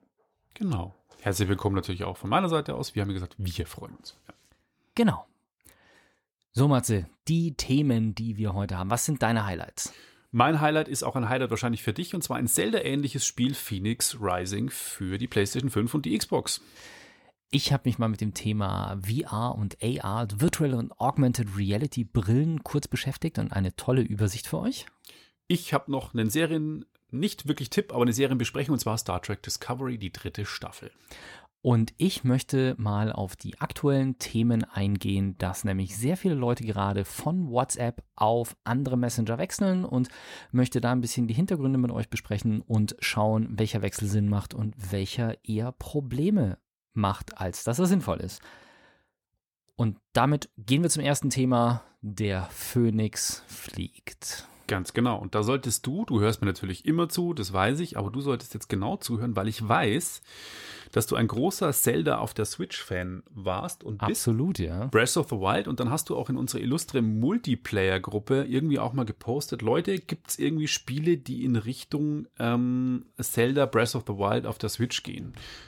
Genau. Herzlich willkommen natürlich auch von meiner Seite aus. Wir haben ja gesagt, wir freuen uns. Ja. Genau. So, Matze, die Themen, die wir heute haben, was sind deine Highlights? Mein Highlight ist auch ein Highlight wahrscheinlich für dich und zwar ein Zelda-ähnliches Spiel Phoenix Rising für die PlayStation 5 und die Xbox. Ich habe mich mal mit dem Thema VR und AR, Virtual und Augmented Reality Brillen kurz beschäftigt und eine tolle Übersicht für euch. Ich habe noch einen Serien, nicht wirklich Tipp, aber eine Serienbesprechung und zwar Star Trek Discovery, die dritte Staffel und ich möchte mal auf die aktuellen Themen eingehen, dass nämlich sehr viele Leute gerade von WhatsApp auf andere Messenger wechseln und möchte da ein bisschen die Hintergründe mit euch besprechen und schauen, welcher Wechsel Sinn macht und welcher eher Probleme macht, als dass er sinnvoll ist. Und damit gehen wir zum ersten Thema, der Phönix fliegt. Ganz genau. Und da solltest du, du hörst mir natürlich immer zu, das weiß ich, aber du solltest jetzt genau zuhören, weil ich weiß, dass du ein großer Zelda auf der Switch-Fan warst. Und Absolut, bist ja. Breath of the Wild. Und dann hast du auch in unserer Illustre Multiplayer-Gruppe irgendwie auch mal gepostet, Leute, gibt es irgendwie Spiele, die in Richtung ähm, Zelda, Breath of the Wild auf der Switch gehen?